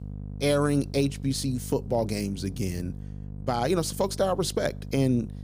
airing HBC football games again by you know some folks that I respect, and